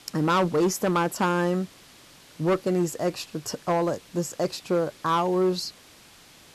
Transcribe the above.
am i wasting my time working these extra t- all it, this extra hours